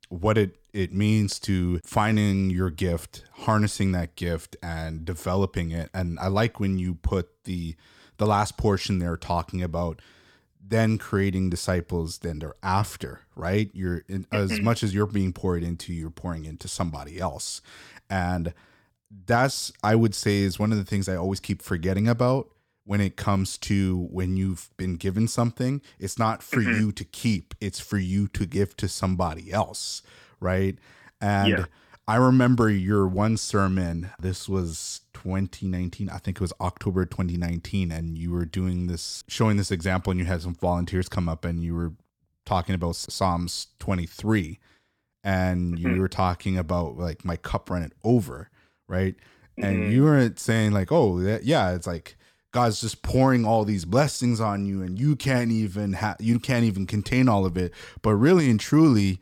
what it it means to finding your gift, harnessing that gift, and developing it. And I like when you put the the last portion there, talking about then creating disciples. Then they're after right. You're in, as much as you're being poured into, you're pouring into somebody else, and that's i would say is one of the things i always keep forgetting about when it comes to when you've been given something it's not for mm-hmm. you to keep it's for you to give to somebody else right and yeah. i remember your one sermon this was 2019 i think it was october 2019 and you were doing this showing this example and you had some volunteers come up and you were talking about psalms 23 and mm-hmm. you were talking about like my cup runneth over right and mm-hmm. you weren't saying like oh yeah it's like god's just pouring all these blessings on you and you can't even ha- you can't even contain all of it but really and truly